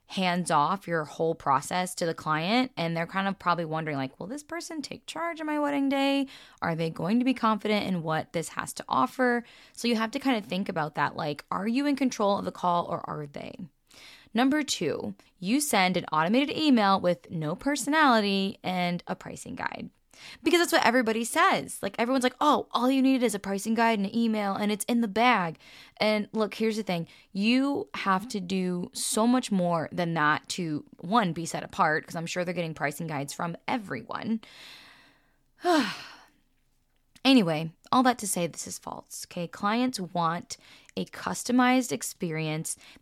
Hands off your whole process to the client, and they're kind of probably wondering, like, will this person take charge of my wedding day? Are they going to be confident in what this has to offer? So you have to kind of think about that like, are you in control of the call or are they? Number two, you send an automated email with no personality and a pricing guide. Because that's what everybody says. Like, everyone's like, oh, all you need is a pricing guide and an email, and it's in the bag. And look, here's the thing you have to do so much more than that to one, be set apart, because I'm sure they're getting pricing guides from everyone. anyway, all that to say this is false. Okay. Clients want a customized experience.